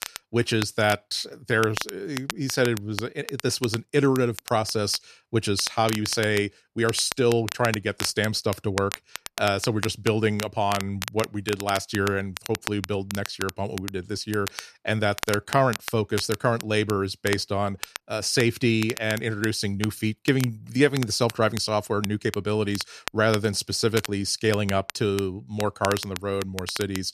which is that there's. He said it was this was an iterative process, which is how you say we are still trying to get the stamp stuff to work. Uh, so we're just building upon what we did last year, and hopefully build next year upon what we did this year. And that their current focus, their current labor, is based on uh, safety and introducing new feet, giving, giving the self driving software new capabilities, rather than specifically scaling up to more cars on the road, more cities.